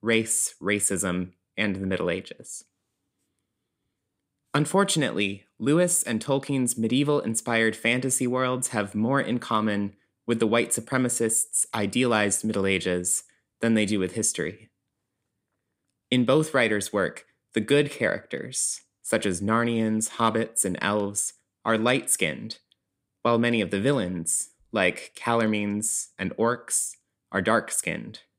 Race, Racism, and the Middle Ages. Unfortunately, Lewis and Tolkien's medieval inspired fantasy worlds have more in common with the white supremacists' idealized Middle Ages than they do with history. In both writers' work, the good characters, such as Narnian's hobbits and elves, are light-skinned, while many of the villains, like Calormen's and orcs, are dark-skinned.